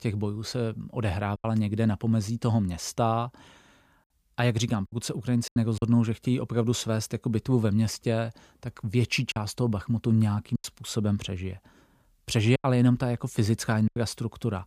bojů se odehrávala někde na pomezí toho města. A jak říkám, pokud se Ukrajinci nerozhodnou, že chtějí opravdu svést jako bitvu ve městě, tak větší část toho Bachmutu nějakým způsobem přežije. Přežije ale jenom ta jako fyzická infrastruktura,